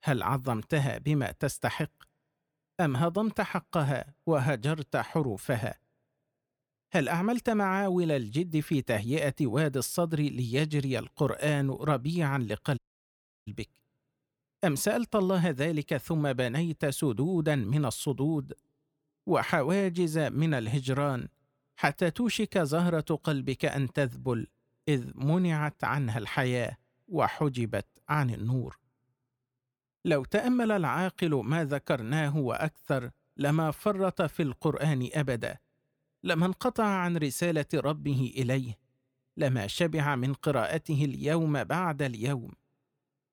هل عظمتها بما تستحق ام هضمت حقها وهجرت حروفها هل اعملت معاول الجد في تهيئه واد الصدر ليجري القران ربيعا لقلبك ام سالت الله ذلك ثم بنيت سدودا من الصدود وحواجز من الهجران حتى توشك زهره قلبك ان تذبل اذ منعت عنها الحياه وحجبت عن النور لو تامل العاقل ما ذكرناه واكثر لما فرط في القران ابدا لما انقطع عن رساله ربه اليه لما شبع من قراءته اليوم بعد اليوم